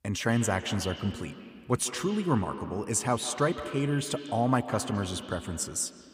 and transactions are complete. What's truly remarkable is how Stripe caters to all my customers' preferences.